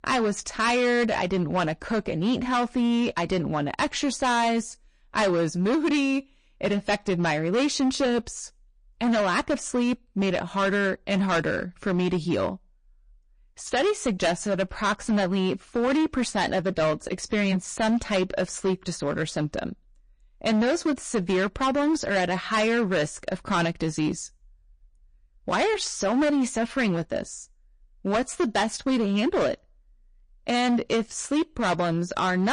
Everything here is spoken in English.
I was tired. I didn't want to cook and eat healthy. I didn't want to exercise. I was moody. It affected my relationships. And the lack of sleep made it harder and harder for me to heal. Studies suggest that approximately 40% of adults experience some type of sleep disorder symptom. And those with severe problems are at a higher risk of chronic disease. Why are so many suffering with this? What's the best way to handle it? And if sleep problems are